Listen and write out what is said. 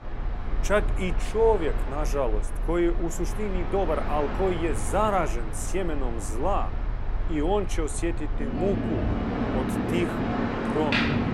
Čak i čovjek, nažalost, koji je u suštini dobar, ali koji je zaražen sjemenom zla i on će osjetiti muku od tih promjena.